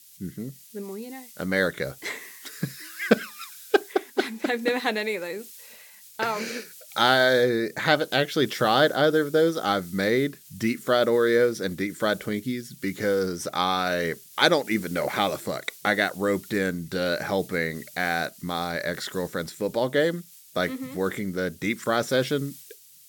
the more you know. America. I've never had any of those. Um, I haven't actually tried either of those. I've made deep fried Oreos and deep fried Twinkies because I I don't even know how the fuck I got roped into helping at my ex girlfriend's football game, like mm-hmm. working the deep fry session